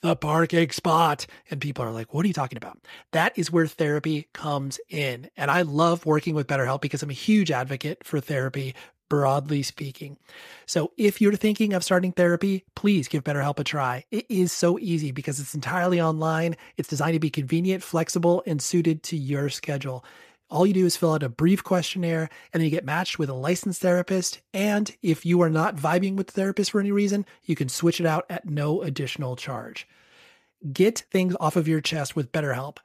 parking spot. And people are like, what are you talking about? That is where therapy comes in. And I love working with BetterHelp because I'm a huge advocate for therapy, broadly speaking. So if you're thinking of starting therapy, please give BetterHelp a try. It is so easy because it's entirely online, it's designed to be convenient, flexible, and suited to your schedule all you do is fill out a brief questionnaire and then you get matched with a licensed therapist and if you are not vibing with the therapist for any reason you can switch it out at no additional charge get things off of your chest with betterhelp